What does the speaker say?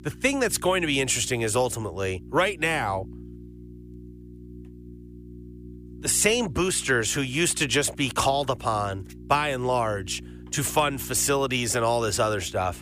the thing that's going to be interesting is ultimately, right now, the same boosters who used to just be called upon by and large. To fund facilities and all this other stuff